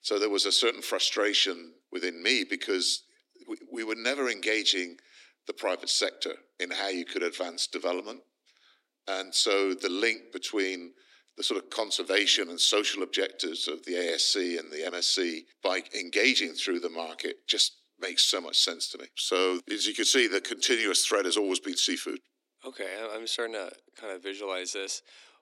So there was a certain frustration within me because we were never engaging the private sector in how you could advance development. and so the link between the sort of conservation and social objectives of the asc and the msc by engaging through the market just makes so much sense to me. so as you can see, the continuous thread has always been seafood. okay, i'm starting to kind of visualize this.